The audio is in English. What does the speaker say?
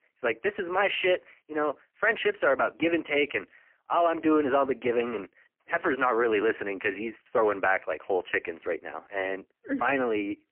He's like, this is my shit. You know, friendships are about give and take, and all I'm doing is all the giving. And Heifer's not really listening because he's throwing back like whole chickens right now. And finally,